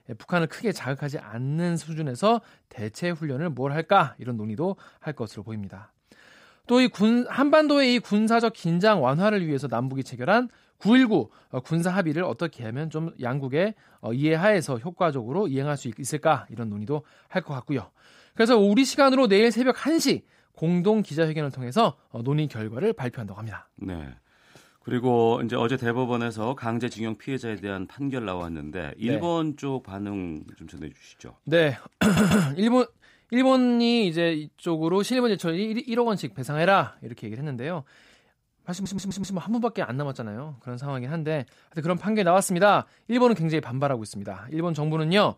북한을 크게 자극하지 않는 수준에서 대체 훈련을 뭘 할까, 이런 논의도 할 것으로 보입니다. 또, 이 군, 한반도의 이 군사적 긴장 완화를 위해서 남북이 체결한 9.19 군사 합의를 어떻게 하면 좀양국의 이해하에서 효과적으로 이행할 수 있을까, 이런 논의도 할것 같고요. 그래서 우리 시간으로 내일 새벽 1시 공동기자회견을 통해서 논의 결과를 발표한다고 합니다. 네. 그리고, 이제 어제 대법원에서 강제징용 피해자에 대한 판결 나왔는데, 일본 네. 쪽 반응 좀 전해주시죠. 네. 일본, 일본이 이제 이쪽으로 실무제철천 1억 원씩 배상해라. 이렇게 얘기를 했는데요. 사실 뭐한분밖에안 남았잖아요. 그런 상황이긴 한데. 하여 그런 판결이 나왔습니다. 일본은 굉장히 반발하고 있습니다. 일본 정부는요,